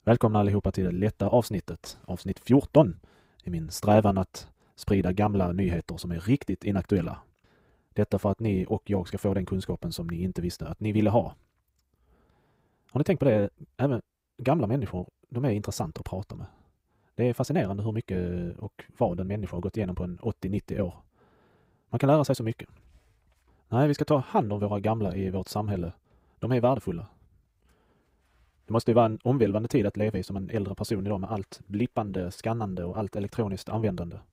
Välkomna allihopa till det lätta avsnittet avsnitt 14 i min strävan att sprida gamla nyheter som är riktigt inaktuella. Detta för att ni och jag ska få den kunskapen som ni inte visste att ni ville ha. Om ni tänkt på det? Även gamla människor, de är intressanta att prata med. Det är fascinerande hur mycket och vad en människa har gått igenom på en 80-90 år. Man kan lära sig så mycket. Nej, vi ska ta hand om våra gamla i vårt samhälle. De är värdefulla. Det måste ju vara en omvälvande tid att leva i som en äldre person idag med allt blippande, skannande och allt elektroniskt användande.